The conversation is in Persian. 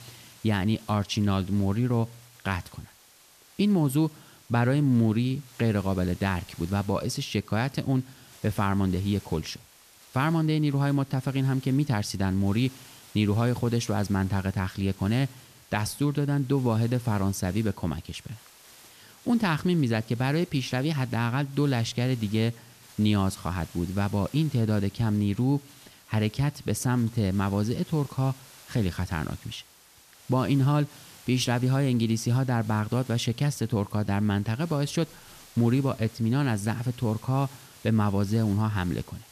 یعنی آرچینالد موری رو قطع کنند. این موضوع برای موری غیرقابل درک بود و باعث شکایت اون به فرماندهی کل شد. فرمانده نیروهای متفقین هم که میترسیدن موری نیروهای خودش را از منطقه تخلیه کنه دستور دادن دو واحد فرانسوی به کمکش برند اون تخمین میزد که برای پیشروی حداقل دو لشکر دیگه نیاز خواهد بود و با این تعداد کم نیرو حرکت به سمت مواضع ترک ها خیلی خطرناک میشه با این حال پیش روی های انگلیسی ها در بغداد و شکست ترک ها در منطقه باعث شد موری با اطمینان از ضعف ترک ها به مواضع اونها حمله کنه